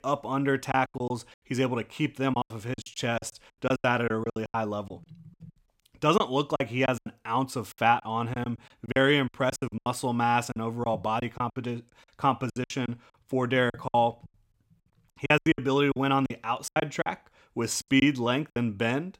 up under tackles he's able to keep them off of his chest does that at a really high level doesn't look like he has an ounce of fat on him. Very impressive muscle mass and overall body compo- composition for Derek Hall. He has the ability to win on the outside track with speed, length, and bend.